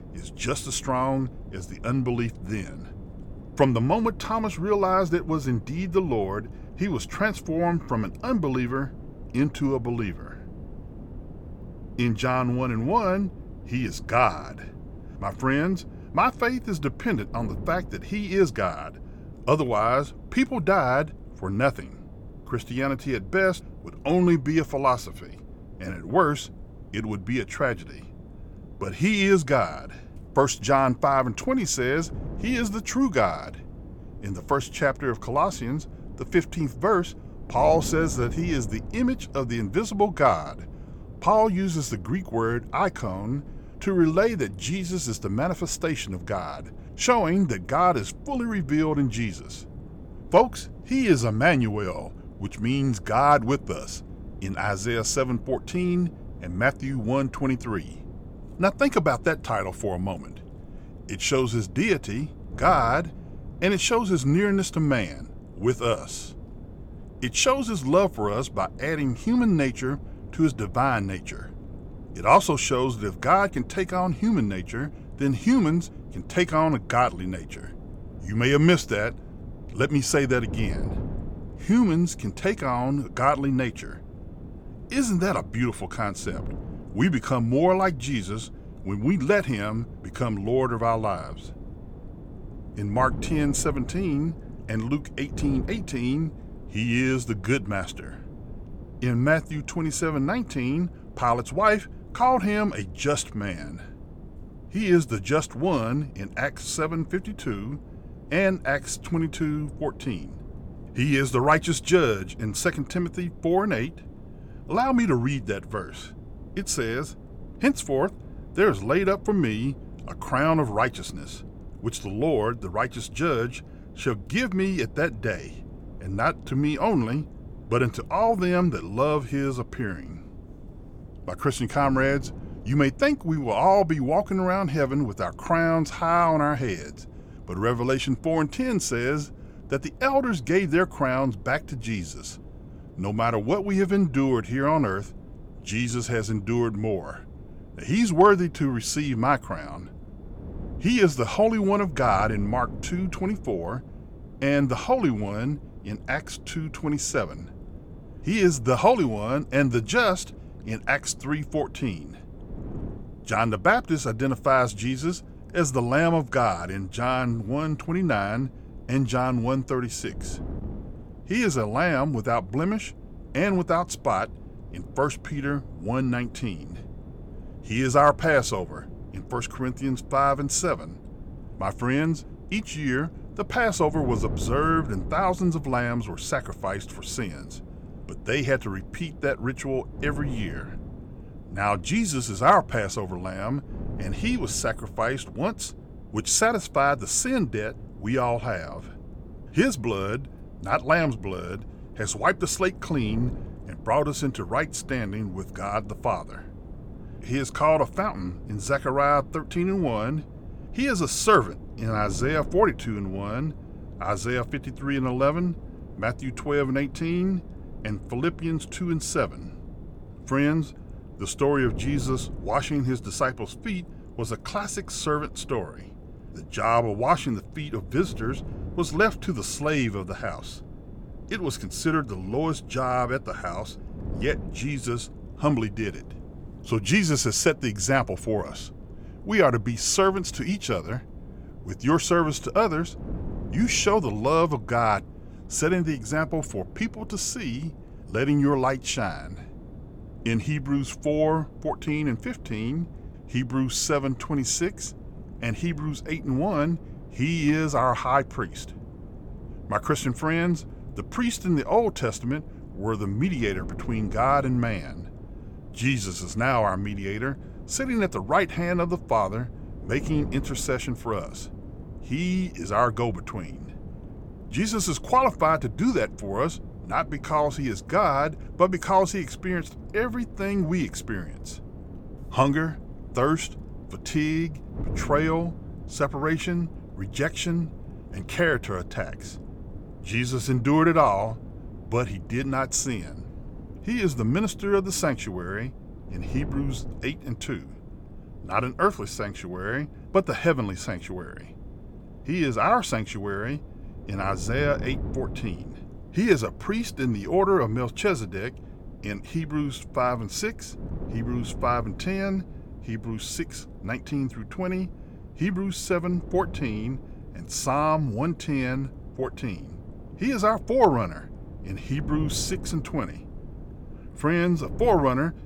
is just as strong as the unbelief then from the moment thomas realized it was indeed the lord he was transformed from an unbeliever into a believer in john one and one he is god my friends my faith is dependent on the fact that he is god otherwise people died for nothing christianity at best would only be a philosophy and at worst it would be a tragedy but he is god 1 john 5 and 20 says he is the true god in the first chapter of colossians the fifteenth verse paul says that he is the image of the invisible god paul uses the greek word icon. To relay that Jesus is the manifestation of God, showing that God is fully revealed in Jesus, folks, He is Emmanuel, which means God with us, in Isaiah 7:14 and Matthew 1:23. Now think about that title for a moment. It shows His deity, God, and it shows His nearness to man, with us. It shows His love for us by adding human nature to His divine nature. It also shows that if God can take on human nature, then humans can take on a godly nature. You may have missed that. Let me say that again. Humans can take on a godly nature. Isn't that a beautiful concept? We become more like Jesus when we let him become Lord of our lives. In Mark 10:17 and Luke 18:18, 18, 18, he is the good master. In Matthew 27:19, Pilate's wife called him a just man. He is the just one in Acts 7.52 and Acts 22.14. He is the righteous judge in 2 Timothy 4 and 8. Allow me to read that verse. It says, Henceforth there is laid up for me a crown of righteousness, which the Lord, the righteous judge, shall give me at that day, and not to me only, but unto all them that love his appearing. My Christian comrades, you may think we will all be walking around heaven with our crowns high on our heads, but Revelation 4 and 10 says that the elders gave their crowns back to Jesus. No matter what we have endured here on earth, Jesus has endured more. Now, he's worthy to receive my crown. He is the holy one of God in Mark 2:24 and the holy one in Acts 2:27. He is the holy one and the just in Acts three fourteen. John the Baptist identifies Jesus as the Lamb of God in John 129 and John 136. He is a lamb without blemish and without spot in 1 Peter 119. He is our Passover in 1 Corinthians 5 and 7. My friends, each year the Passover was observed and thousands of lambs were sacrificed for sins. But they had to repeat that ritual every year. Now Jesus is our Passover lamb, and he was sacrificed once, which satisfied the sin debt we all have. His blood, not Lamb's blood, has wiped the slate clean and brought us into right standing with God the Father. He is called a fountain in Zechariah 13 and 1, he is a servant in Isaiah 42 and 1, Isaiah 53 and 11, Matthew 12 and 18 and philippians 2 and 7 friends the story of jesus washing his disciples feet was a classic servant story the job of washing the feet of visitors was left to the slave of the house it was considered the lowest job at the house yet jesus humbly did it so jesus has set the example for us we are to be servants to each other with your service to others you show the love of god setting the example for people to see Letting your light shine. In Hebrews four, fourteen and fifteen, Hebrews seven, twenty-six, and Hebrews eight and one, he is our high priest. My Christian friends, the priests in the Old Testament were the mediator between God and man. Jesus is now our mediator, sitting at the right hand of the Father, making intercession for us. He is our go between. Jesus is qualified to do that for us not because he is god but because he experienced everything we experience hunger thirst fatigue betrayal separation rejection and character attacks. jesus endured it all but he did not sin he is the minister of the sanctuary in hebrews eight and two not an earthly sanctuary but the heavenly sanctuary he is our sanctuary in isaiah eight fourteen. He is a priest in the order of Melchizedek in Hebrews 5 and 6, Hebrews 5 and 10, Hebrews 6 19 through 20, Hebrews 7 14, and Psalm 110 14. He is our forerunner in Hebrews 6 and 20. Friends, a forerunner